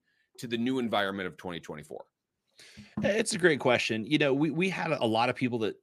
to the new environment of 2024 it's a great question you know we we had a lot of people that